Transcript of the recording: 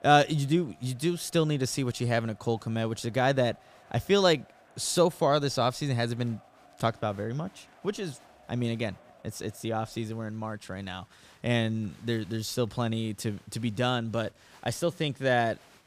uh you do you do still need to see what you have in a Cole Komet which is a guy that I feel like so far this offseason hasn't been talked about very much which is I mean again it's, it's the off season. We're in March right now, and there's there's still plenty to to be done. But I still think that